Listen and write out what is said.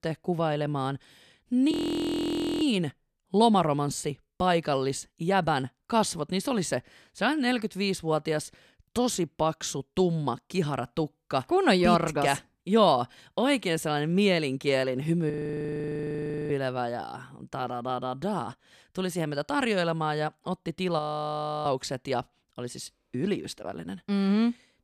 kuvailemaan niin lomaromanssi, paikallis, jäbän kasvot. Niin se oli se. se on 45-vuotias, tosi paksu, tumma, kiharatukka. Kun on Joo, oikein sellainen mielinkielin hymyilevä ja on. da da da da Tuli siihen meitä tarjoilemaan ja otti tilaukset ja oli siis yliystävällinen. mm mm-hmm.